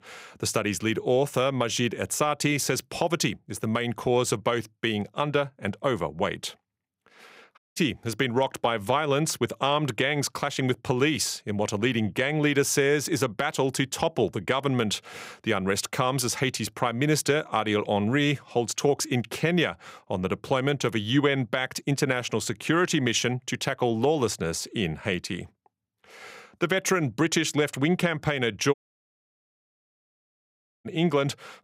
The study's lead author, Majid Etzati, says poverty is the main cause of both being under and overweight. Haiti has been rocked by violence with armed gangs clashing with police in what a leading gang leader says is a battle to topple the government. The unrest comes as Haiti's prime minister Ariel Henry holds talks in Kenya on the deployment of a UN-backed international security mission to tackle lawlessness in Haiti. The veteran British left-wing campaigner George Northern England